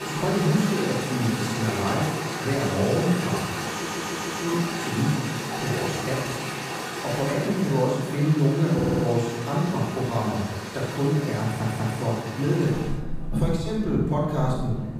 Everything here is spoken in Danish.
Du skal bare lige huske, at vi sender live hver morgen fra 7 til 9 på vores app. Og på appen kan du også finde nogle af vores andre programmer, der kun er for medlemmer. For eksempel podcasten